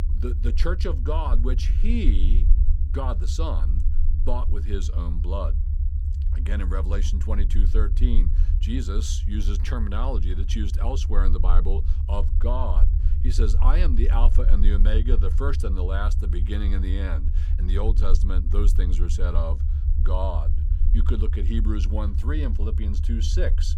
the church of god which he god the son bought with his own blood Again, in Revelation 22:13, Jesus uses terminology that's used elsewhere in the Bible of God. He says, I am the Alpha and the Omega, the first and the last, the beginning and the end. In the Old Testament, those things were said of God. You could look at Hebrews 1, 3 and Philippians 2, 6